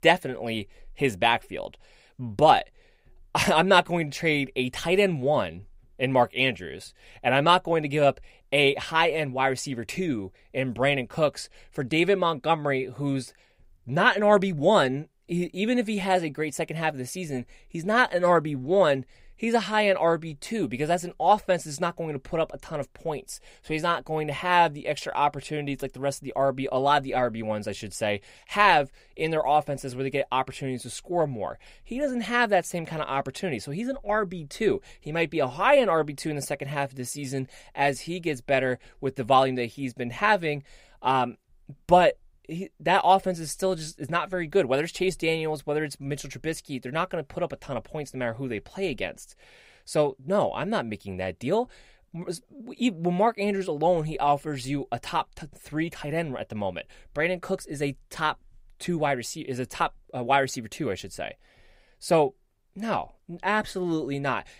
definitely his backfield. But I'm not going to trade a tight end 1 in Mark Andrews, and I'm not going to give up a high end wide receiver 2 in Brandon Cooks for David Montgomery who's not an RB1, even if he has a great second half of the season, he's not an RB1 he's a high-end rb2 because that's an offense is not going to put up a ton of points so he's not going to have the extra opportunities like the rest of the rb a lot of the rb ones i should say have in their offenses where they get opportunities to score more he doesn't have that same kind of opportunity so he's an rb2 he might be a high-end rb2 in the second half of the season as he gets better with the volume that he's been having um, but he, that offense is still just is not very good. Whether it's Chase Daniels, whether it's Mitchell Trubisky, they're not going to put up a ton of points no matter who they play against. So no, I'm not making that deal. when Mark Andrews alone, he offers you a top t- three tight end at the moment. Brandon Cooks is a top two wide receiver, is a top uh, wide receiver two, I should say. So no, absolutely not.